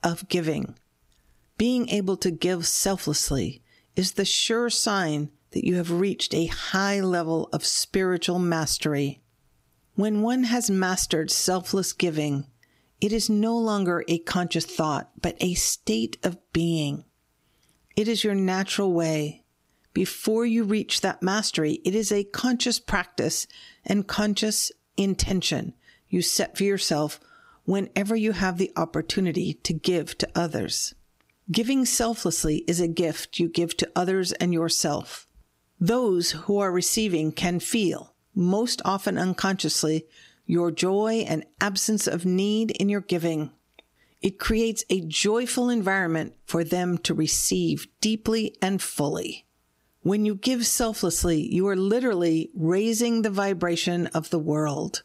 of giving. Being able to give selflessly is the sure sign that you have reached a high level of spiritual mastery. When one has mastered selfless giving, it is no longer a conscious thought, but a state of being. It is your natural way. Before you reach that mastery, it is a conscious practice and conscious intention you set for yourself whenever you have the opportunity to give to others. Giving selflessly is a gift you give to others and yourself. Those who are receiving can feel, most often unconsciously, your joy and absence of need in your giving. It creates a joyful environment for them to receive deeply and fully. When you give selflessly, you are literally raising the vibration of the world.